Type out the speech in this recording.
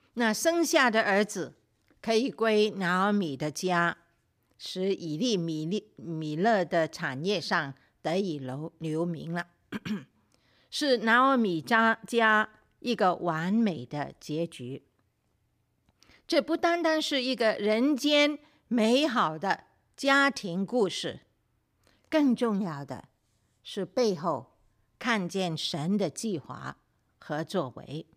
那生下的儿子可以归拿奥米的家，使以利米利米勒的产业上得以留留名了。是拿奥米家加一个完美的结局。这不单单是一个人间美好的家庭故事，更重要的是背后。看见神的计划和作为